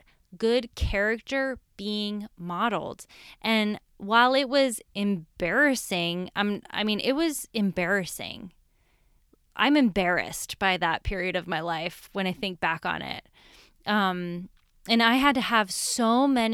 good character being modeled. And while it was embarrassing, I'm, I mean, it was embarrassing. I'm embarrassed by that period of my life when I think back on it. Um, and I had to have so